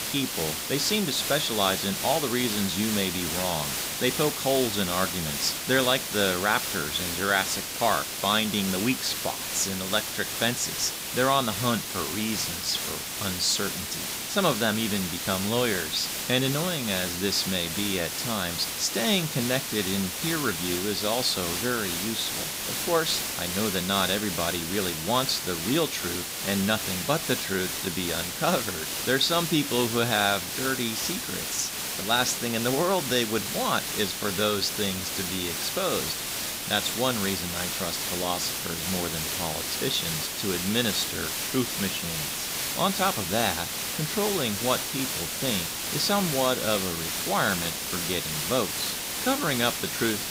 people. They seem to specialize in all the reasons you may be wrong. They poke holes in arguments. They're like the raptors in Jurassic Park, finding the weak spots in electric fences. They're on the hunt for reasons for uncertainty. Some of them even become lawyers. And annoying as this may be at times, staying connected in peer review is also very useful. Of course, I know that not everybody really wants the real truth and nothing but the truth to be uncovered. There are some people who have dirty secrets. The last thing in the world they would want is for those things to be exposed. That's one reason I trust philosophers more than politicians to administer truth machines. On top of that, controlling what people think is somewhat of a requirement for getting votes. Covering up the truth